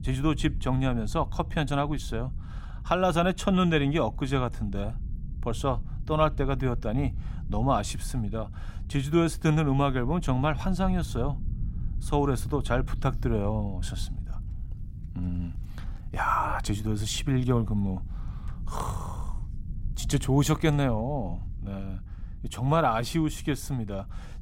제주도 집 정리하면서 커피 한잔하고 있어요 한라산에 첫눈 내린 게 엊그제 같은데 벌써 떠날 때가 되었다니 너무 아쉽습니다. 제주도에서 듣는 음악 앨범 정말 환상이었어요. 서울에서도 잘 부탁드려요. 하셨습니다. 음, 야, 제주도에서 11개월 근무. 하, 진짜 좋으셨겠네요. 네. 정말 아쉬우시겠습니다.